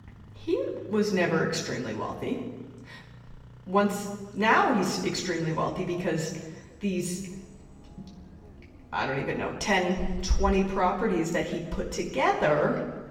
he was never extremely wealthy once now he's extremely wealthy because these i don't even know 10 20 properties that he put together